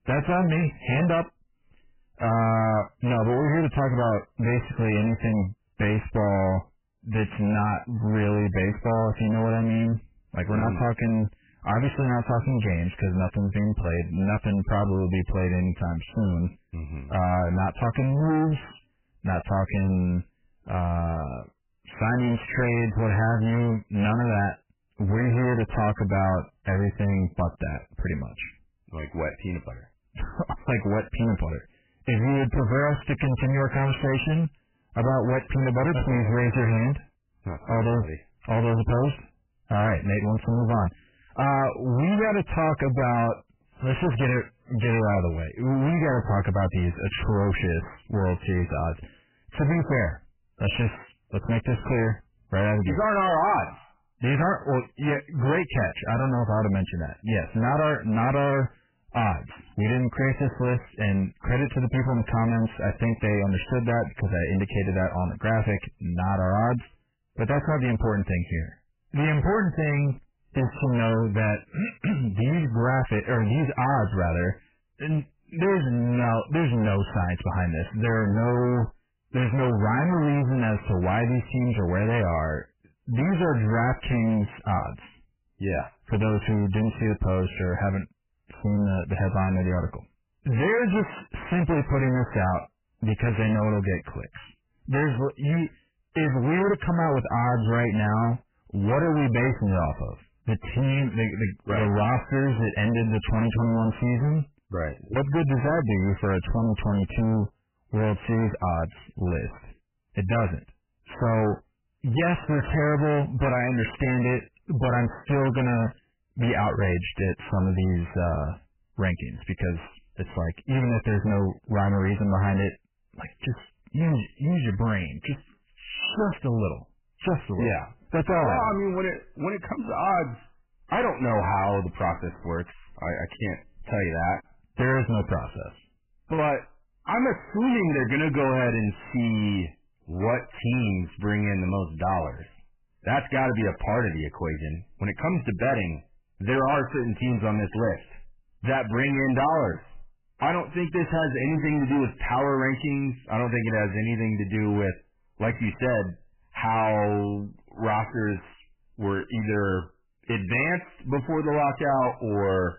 That's on me. Hand up. Uh no, but we're here to talk about basically anything baseball that's not really baseball, if you know what I mean. Like we're mm. not talking Obviously, not talking games because nothing's being played. Nothing probably will be played anytime soon. Mm-hmm. Uh, not talking moves, not talking uh, signings, trades, what have you. None of that. We're here to talk about everything but that, pretty much. Like wet peanut butter. like wet peanut butter. If you would prefer us to continue our conversation about wet peanut butter, please raise your hand. See, all those, buddy. all those opposed. All right, Nate wants to move on. Uh, we gotta talk about let's just get it get it out of the way we gotta talk about these atrocious world series odds to be fair let's just let's make this clear right out of the gate these aren't our odds these aren't well yeah great catch i don't know if i would have mentioned that yes not our not our odds we didn't create this list and credit to the people in the comments i think they understood that because i indicated that on the graphic not our odds but that's not the important thing here the important thing is to know that these graphic or these odds rather and there's no there's no science behind this there are no there's no rhyme or reason as to why these teams are where they are these are draftkings odds yeah for those who didn't see the post or haven't seen the, the headline or the article they're just simply putting this out because they know it'll get clicks there's you if we were to come out with odds right now what are we basing it off of the team, the the, right. the rosters that ended the twenty twenty one season, right? What good does that do you for a twenty twenty two World Series odds list? It doesn't. So yes, they're terrible, but I understand it. But I'm still gonna be outraged at some of these uh, rankings because it's like even if there's no rhyme or reason behind it, like just use use your brain just just a little, just a little, yeah. That's all. Well, I, I mean, when it when it comes to odds, I don't know how the process works. I, I can't tell you that there is no process. But I'm assuming they're gonna go ahead and see what teams bring in the most dollars. That's got to be a part of the equation when it comes to betting. There are certain teams on this list that bring in dollars. I don't think this has anything to do with power rankings. I don't think it has anything to do with, like you said, how. Rosters were either advanced before the lockout or